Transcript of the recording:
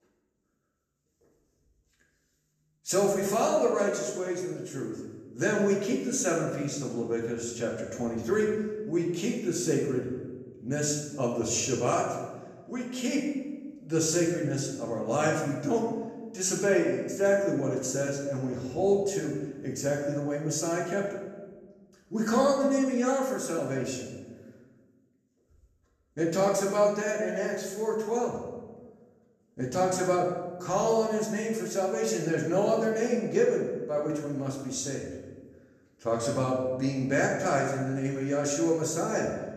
So, if we follow the righteous ways and the truth, then we keep the seven feasts of Leviticus chapter 23. We keep the sacredness of the Shabbat. We keep the sacredness of our lives. We don't Disobey exactly what it says, and we hold to exactly the way Messiah kept it. We call on the name of Yah for salvation. It talks about that in Acts 4.12. It talks about call on His name for salvation. There's no other name given by which we must be saved. It talks about being baptized in the name of Yahshua Messiah